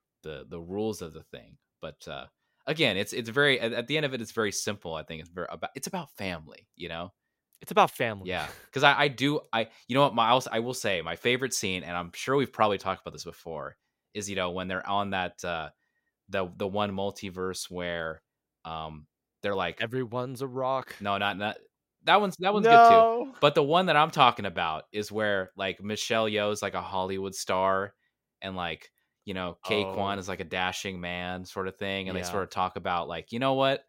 the the rules of the thing. But uh again, it's it's very at the end of it, it's very simple. I think it's very about it's about family, you know? It's about family. Yeah. Cause I, I do I you know what my I will say my favorite scene and I'm sure we've probably talked about this before is you know when they're on that uh the the one multiverse where um they're like everyone's a rock. No not not that one's that one's no. good too. But the one that I'm talking about is where like Michelle Yeoh is like a Hollywood star and like you Know oh. K Quan is like a dashing man sort of thing, and yeah. they sort of talk about like, you know what?